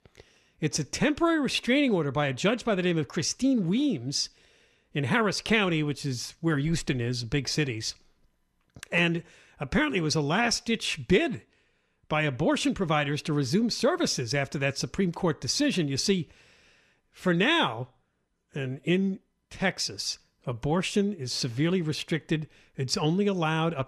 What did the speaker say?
It's a temporary restraining order by a judge by the name of Christine Weems in Harris County, which is where Houston is, big cities. And apparently it was a last-ditch bid by abortion providers to resume services after that Supreme Court decision. You see, for now, and in Texas, abortion is severely restricted. It's only allowed